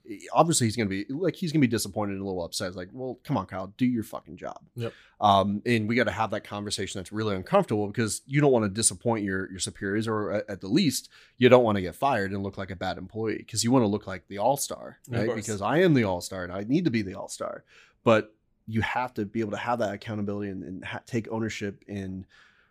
obviously, he's gonna be like, he's gonna be disappointed and a little upset. He's like, well, come on, Kyle, do your fucking job. Yep. Um, and we got to have that conversation that's really uncomfortable because you don't want to disappoint your your superiors, or a, at the least, you don't want to get fired and look like a bad employee because you want to look like the all star, right? Course. Because I am the all star and I need to be the all star. But you have to be able to have that accountability and, and ha- take ownership in